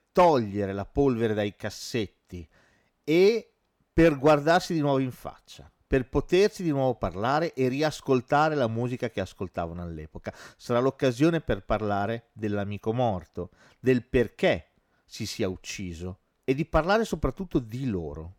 togliere la polvere dai cassetti e per guardarsi di nuovo in faccia. Per potersi di nuovo parlare e riascoltare la musica che ascoltavano all'epoca, sarà l'occasione per parlare dell'amico morto, del perché si sia ucciso e di parlare soprattutto di loro,